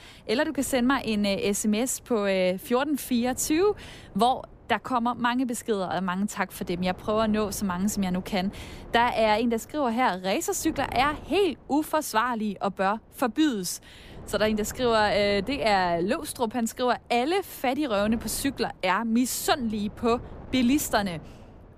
Eller du kan sende mig en øh, sms på øh, 1424, hvor. Der kommer mange beskeder, og mange tak for dem. Jeg prøver at nå så mange, som jeg nu kan. Der er en, der skriver her, racercykler er helt uforsvarlige og bør forbydes. Så der er en, der skriver, øh, det er Låstrup, han skriver, alle røvne på cykler er misundelige på bilisterne.